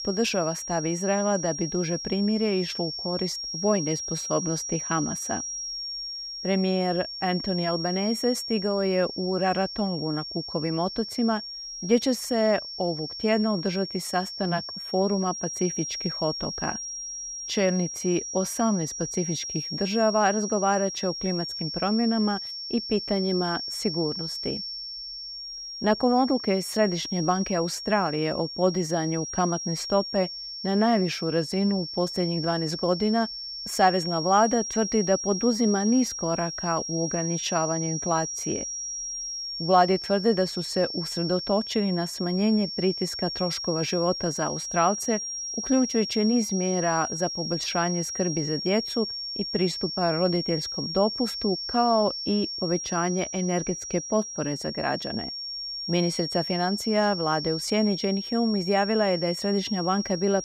podržava stav Izraela da bi duže primire išlo u korist vojne sposobnosti Hamasa. Premijer Anthony Albanese stigao je u Raratongu na Kukovim otocima, gdje će se ovog tjedna održati sastanak Foruma Pacifičkih otoka čelnici 18 pacifičkih država razgovarat će o klimatskim promjenama i pitanjima sigurnosti. Nakon odluke Središnje banke Australije o podizanju kamatne stope na najvišu razinu u posljednjih 12 godina, Savezna vlada tvrdi da poduzima niz koraka u ograničavanju inflacije. Vladi tvrde da su se usredotočili na smanjenje pritiska troškova života za Australce, uključujući niz mjera za poboljšanje skrbi za djecu i pristupa roditeljskom dopustu, kao i povećanje energetske potpore za građane. Ministrica financija vlade u Sjeni, Jane Hume, izjavila je da je Središnja banka bila